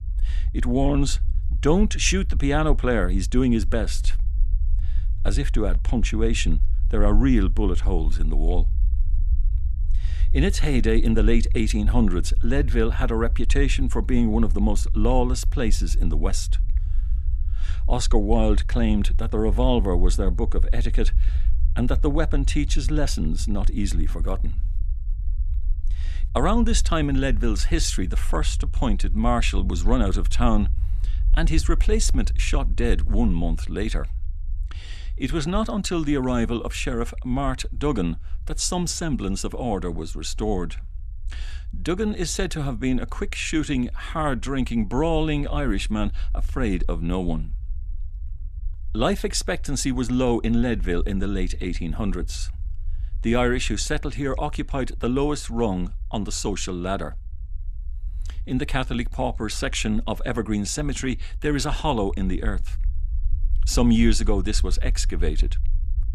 It warns, Don't shoot the piano player, he's doing his best. As if to add punctuation, there are real bullet holes in the wall. In its heyday in the late 1800s, Leadville had a reputation for being one of the most lawless places in the West. Oscar Wilde claimed that the revolver was their book of etiquette and that the weapon teaches lessons not easily forgotten. Around this time in Leadville's history, the first appointed marshal was run out of town and his replacement shot dead one month later. It was not until the arrival of Sheriff Mart Duggan that some semblance of order was restored. Duggan is said to have been a quick shooting, hard drinking, brawling Irishman afraid of no one. Life expectancy was low in Leadville in the late eighteen hundreds. The Irish who settled here occupied the lowest rung on the social ladder. In the Catholic pauper section of Evergreen Cemetery there is a hollow in the earth. Some years ago, this was excavated.